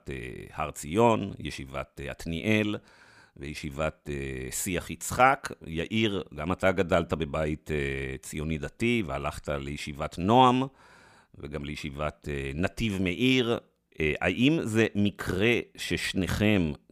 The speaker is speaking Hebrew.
הר ציון, ישיבת עתניאל. בישיבת שיח יצחק. יאיר, גם אתה גדלת בבית ציוני דתי והלכת לישיבת נועם וגם לישיבת נתיב מאיר. האם זה מקרה ששניכם